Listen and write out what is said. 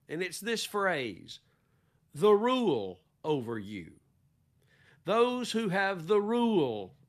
And it's this phrase the rule over you. Those who have the rule